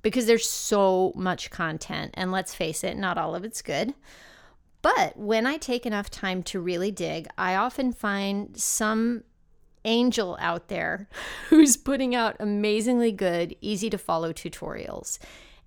because there's so much content, and let's face it, not all of it's good. But when I take enough time to really dig, I often find some angel out there who's putting out amazingly good, easy to follow tutorials.